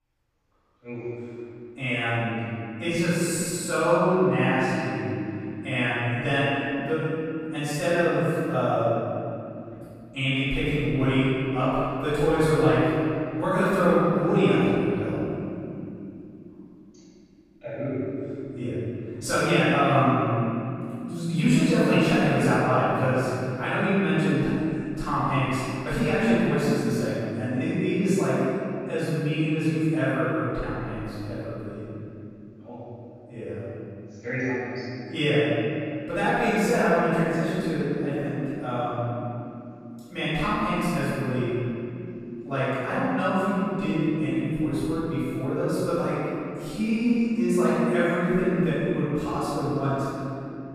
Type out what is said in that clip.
Ooh. And it's just so nasty and then the instead of uh, Andy picking Woody up the toys are like we're going to throw Woody out the window oh yeah so yeah um you should definitely check if it's out loud because I know you mentioned t- Tom Hanks but he actually voices the segment and he is like as mean as you've ever heard Tom Hanks ever be oh yeah Scary Tom Hanks. Yeah. But that being said, I want to transition to I think um man, Tom Hanks as Woody like I don't know if he did any voice work before this, but like he is like everything that you would possibly want